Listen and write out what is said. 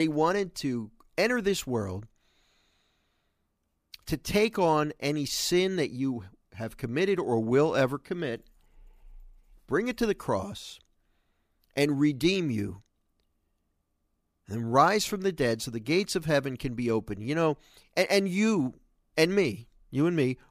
he wanted to enter this world to take on any sin that you have committed or will ever commit, bring it to the cross, and redeem you. And rise from the dead so the gates of heaven can be opened. You know, and, and you and me, you and me,